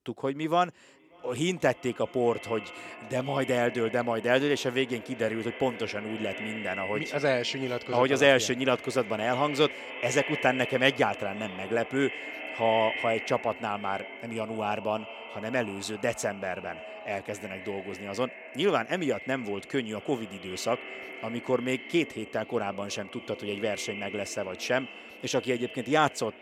hogy mi van. Hintették a port, hogy de majd eldől, de majd eldől, és a végén kiderült, hogy pontosan úgy lett minden, ahogy, mi az, első ahogy az első nyilatkozatban elhangzott. Ezek után nekem egyáltalán nem meglepő. Ha, ha, egy csapatnál már nem januárban, hanem előző decemberben elkezdenek dolgozni azon. Nyilván emiatt nem volt könnyű a Covid időszak, amikor még két héttel korábban sem tudtad, hogy egy verseny meg lesz-e vagy sem, és aki egyébként játszott